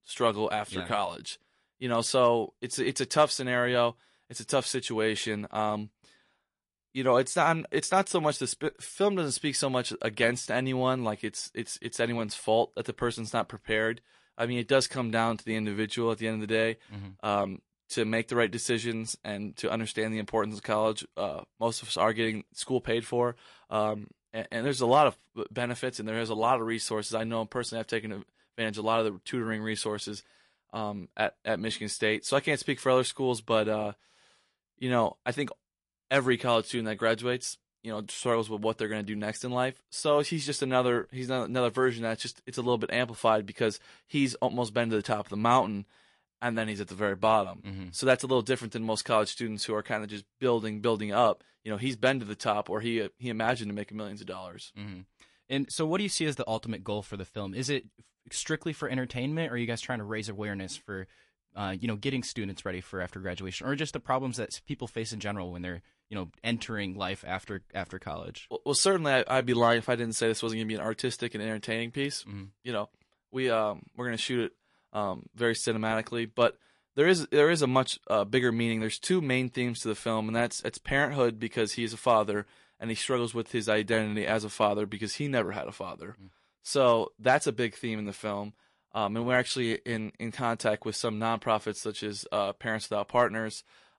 struggle after yeah. college you know so it's, it's a tough scenario it's a tough situation um, you know it's not, it's not so much the sp- film doesn't speak so much against anyone like it's, it's, it's anyone's fault that the person's not prepared i mean it does come down to the individual at the end of the day mm-hmm. um, to make the right decisions and to understand the importance of college uh, most of us are getting school paid for um, and, and there's a lot of benefits and there is a lot of resources i know personally i've taken advantage of a lot of the tutoring resources um, at, at Michigan State, so I can't speak for other schools, but uh, you know, I think every college student that graduates, you know, struggles with what they're going to do next in life. So he's just another he's another version that's just it's a little bit amplified because he's almost been to the top of the mountain and then he's at the very bottom. Mm-hmm. So that's a little different than most college students who are kind of just building building up. You know, he's been to the top, or he he imagined to make millions of dollars. Mm-hmm. And so what do you see as the ultimate goal for the film? Is it strictly for entertainment, or are you guys trying to raise awareness for uh, you know getting students ready for after graduation? Or just the problems that people face in general when they're, you know, entering life after after college? Well, well certainly I would be lying if I didn't say this wasn't gonna be an artistic and entertaining piece. Mm-hmm. You know. We um, we're gonna shoot it um, very cinematically, but there is there is a much uh, bigger meaning. There's two main themes to the film, and that's it's parenthood because he's a father and he struggles with his identity as a father because he never had a father, so that's a big theme in the film. Um, and we're actually in in contact with some nonprofits, such as uh, Parents Without Partners,